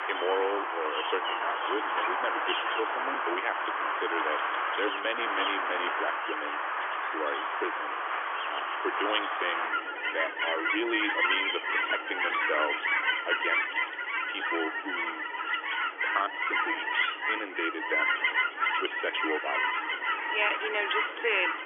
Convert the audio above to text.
immoral or certainly not good. And it is never good to kill someone, but we have to consider that there are many, many, many black women who are in prison um, for doing things that are really a means of protecting themselves against people who. Constantly inundated them with sexual violence. Yeah, you know, just to